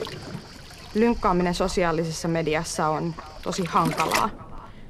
lynkkaaminen sosiaalisessa mediassa on tosi hankalaa